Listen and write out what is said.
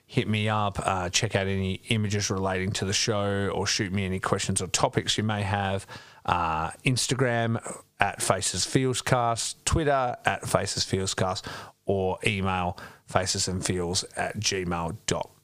Hit me up, uh, check out any images relating to the show, or shoot me any questions or topics you may have. Uh, Instagram at FacesFeelsCast, Twitter at FacesFeelsCast, or email facesandfeels at